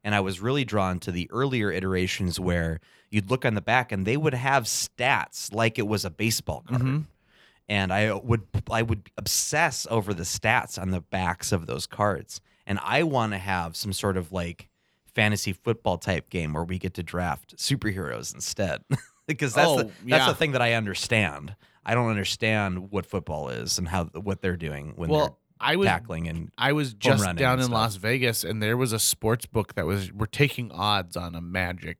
and I was really drawn to the earlier iterations where you'd look on the back and they would have stats like it was a baseball card. Mm-hmm. And I would I would obsess over the stats on the backs of those cards. And I want to have some sort of like fantasy football type game where we get to draft superheroes instead, because that's oh, the, yeah. that's the thing that I understand. I don't understand what football is and how what they're doing when. Well, they're, I was, tackling and I was just down in las vegas and there was a sports book that was we're taking odds on a